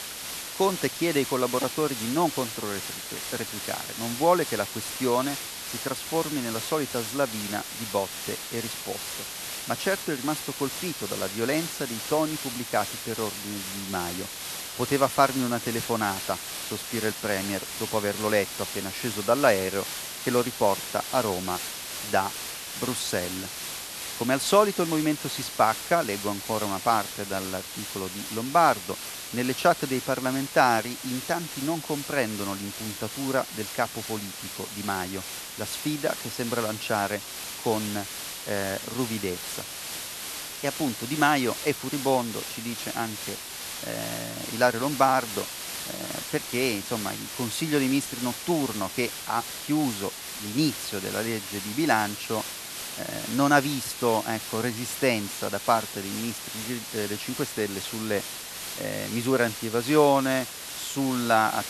Conte chiede ai collaboratori di non controreplicare, non vuole che la questione si trasformi nella solita slavina di botte e risposte, ma certo è rimasto colpito dalla violenza dei toni pubblicati per ordine di Di Maio. Poteva farmi una telefonata, sospira il premier dopo averlo letto appena sceso dall'aereo che lo riporta a Roma da Bruxelles. Come al solito il movimento si spacca, leggo ancora una parte dall'articolo di Lombardo, nelle chat dei parlamentari in tanti non comprendono l'impuntatura del capo politico Di Maio, la sfida che sembra lanciare con eh, ruvidezza. E appunto Di Maio è furibondo, ci dice anche eh, Ilario Lombardo, eh, perché insomma, il Consiglio dei Ministri notturno che ha chiuso l'inizio della legge di bilancio, eh, non ha visto ecco, resistenza da parte dei ministri del 5 Stelle sulle eh, misure anti-evasione,